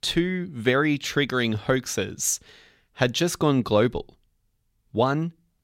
two very triggering hoaxes had just gone global, one